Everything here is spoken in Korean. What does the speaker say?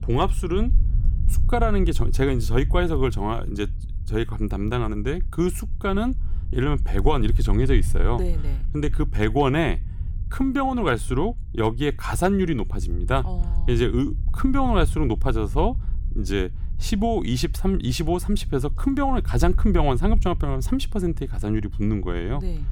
봉합술은 숫가라는 게, 제가 이제 저희 과에서 그걸 정하, 이제 저희 담당하는데 그 숫가는 예를 들면 100원 이렇게 정해져 있어요. 네네. 근데 그 100원에 큰 병원으로 갈수록 여기에 가산율이 높아집니다. 어. 이제 큰 병원으로 갈수록 높아져서 이제 15, 20, 30, 25, 30에서 큰 병원, 을 가장 큰 병원, 상급종합병원 30%의 가산율이 붙는 거예요.